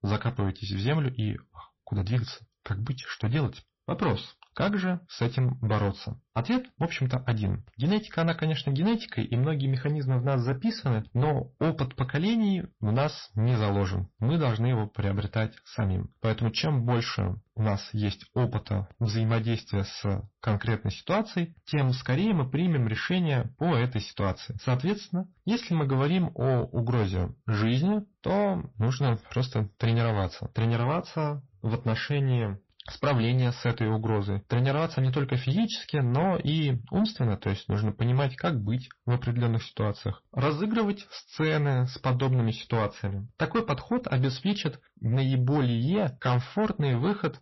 закапываетесь в землю и куда двигаться, как быть, что делать. Вопрос, как же с этим бороться? Ответ, в общем-то, один. Генетика, она, конечно, генетикой, и многие механизмы в нас записаны, но опыт поколений в нас не заложен. Мы должны его приобретать самим. Поэтому чем больше у нас есть опыта взаимодействия с конкретной ситуацией, тем скорее мы примем решение по этой ситуации. Соответственно, если мы говорим о угрозе жизни, то нужно просто тренироваться. Тренироваться в отношении... Справление с этой угрозой. Тренироваться не только физически, но и умственно, то есть нужно понимать, как быть в определенных ситуациях. Разыгрывать сцены с подобными ситуациями. Такой подход обеспечит наиболее комфортный выход